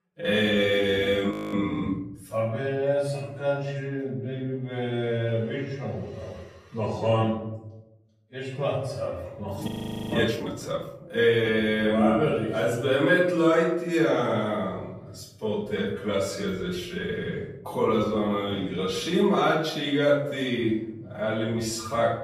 אה, פאבי היה שחקן שלי נדמה לי בראשון נכון. גם. נכון. יש מצב, נכון? יש מצב. אז באמת לא הייתי הספורטי הקלאסי הזה שכל הזמן במגרשים, עד שהגעתי, היה לי